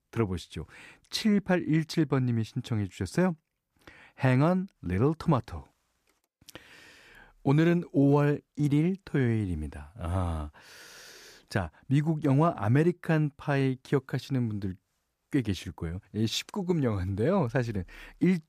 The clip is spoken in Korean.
들어보시죠 7817번님이 신청해 주셨어요 Hang on little tomato 오늘은 5월 1일 토요일입니다 아, 자 미국 영화 아메리칸 파이 기억하시는 분들 꽤 계실 거예요. 19금 영화인데요. 사실은